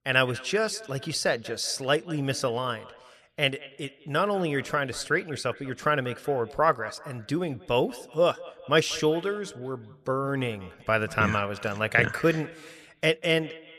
and I was just like you said, just slightly misaligned. And it not only you're trying to straighten yourself, but you're trying to make forward progress and doing both. Ugh, my shoulders were burning by the time yeah. i was done like yeah. i couldn't and and